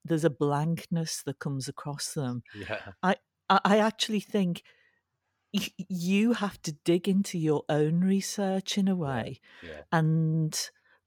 there's a blankness that comes across them. Yeah. I, I, I actually think y- you have to dig into your own research in a way, yeah. Yeah. and